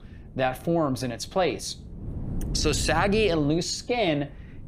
that forms in its place so saggy and loose skin